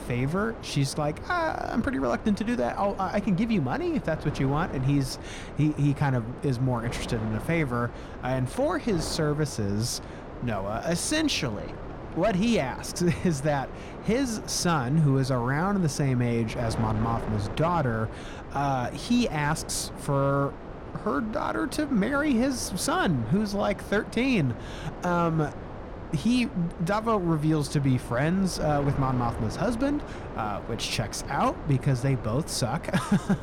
favor. She's like, ah, I'm pretty reluctant to do that. I'll, I can give you money if that's what you want. And he's, he he kind of is more interested in a favor. Uh, and for his services, Noah essentially what he asks is that his son who is around the same age as Monmouthma's daughter uh, he asks for her daughter to marry his son who's like 13 um he Davo reveals to be friends uh, with Mon Mothma's husband, uh, which checks out because they both suck.